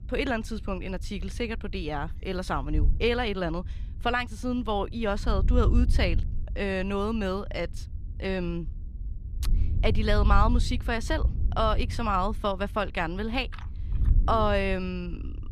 på et eller andet tidspunkt en artikel, sikkert på DR eller jo. eller et eller andet, for lang tid siden, hvor I også havde, du havde udtalt øh, noget med at øh, at I lavede meget musik for jer selv, og ikke så meget for, hvad folk gerne vil have. Mm. Og, øhm,